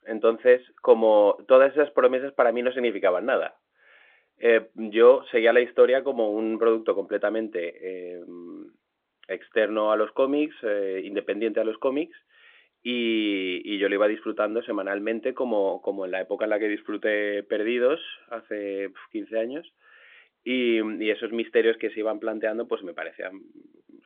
entonces, como todas esas promesas para mí no significaban nada. Eh, yo seguía la historia como un producto completamente eh, externo a los cómics, eh, independiente a los cómics, y, y yo lo iba disfrutando semanalmente como, como en la época en la que disfruté Perdidos hace 15 años, y, y esos misterios que se iban planteando pues me, parecían,